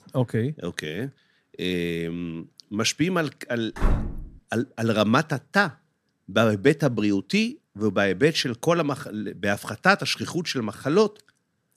אוקיי. Okay. אוקיי. Okay. משפיעים על, על, על, על, על רמת התא בבית הבריאותי, ובהיבט של כל, המח... בהפחתת השכיחות של מחלות